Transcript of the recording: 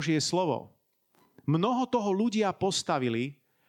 slovo. Mnoho toho ľudia postavili,